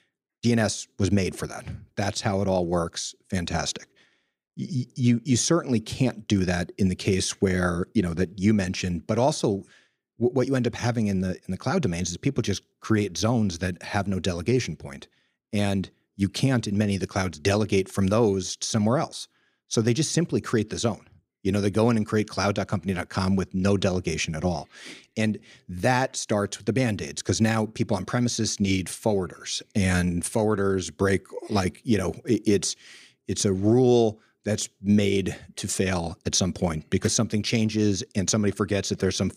dns was made for that that's how it all works fantastic you, you you certainly can't do that in the case where you know that you mentioned but also what you end up having in the in the cloud domains is people just create zones that have no delegation point and you can't in many of the clouds delegate from those to somewhere else, so they just simply create the zone. You know they go in and create cloud.company.com with no delegation at all, and that starts with the band-aids because now people on premises need forwarders, and forwarders break. Like you know, it's it's a rule that's made to fail at some point because something changes and somebody forgets that there's some